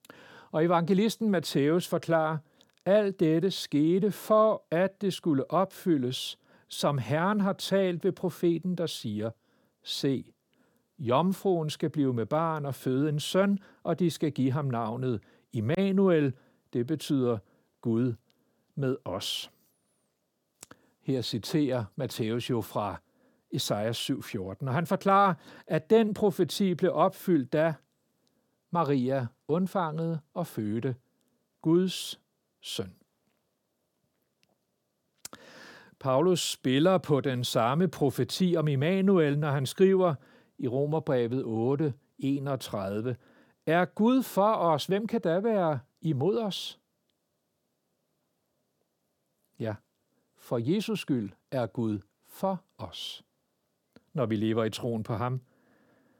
Og evangelisten Matteus forklarer: Alt dette skete for at det skulle opfyldes, som Herren har talt ved profeten, der siger: Se, jomfruen skal blive med barn og føde en søn, og de skal give ham navnet Immanuel, det betyder Gud med os. Her citerer Matteus jo fra i 7.14. Og han forklarer, at den profeti blev opfyldt, da Maria undfangede og fødte Guds søn. Paulus spiller på den samme profeti om Immanuel, når han skriver i Romerbrevet 8, 31. Er Gud for os? Hvem kan da være imod os? Ja, for Jesus skyld er Gud for os når vi lever i troen på ham.